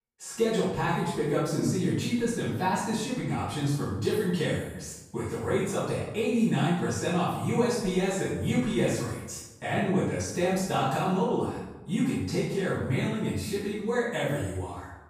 Schedule package pickups and see your cheapest and fastest shipping options from different carriers, with rates up to 89% off USPS and UPS rates. And with the Stamps.com mobile app, you can take care of mailing and shipping wherever you are.